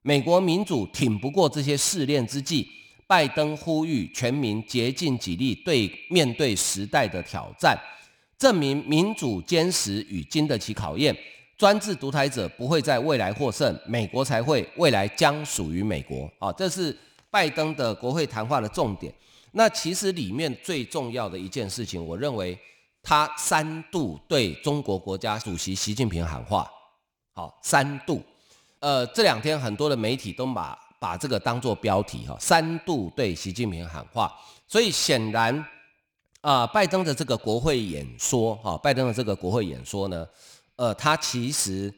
美国民主挺不过这些试炼之际，拜登呼吁全民竭尽己力，对面对时代的挑战。证明民主坚实与经得起考验，专制独裁者不会在未来获胜，美国才会未来将属于美国。好、哦，这是拜登的国会谈话的重点。那其实里面最重要的一件事情，我认为他三度对中国国家主席习近平喊话。好、哦，三度。呃，这两天很多的媒体都把把这个当做标题哈、哦，三度对习近平喊话。所以显然。啊、呃，拜登的这个国会演说，哈、哦，拜登的这个国会演说呢，呃，他其实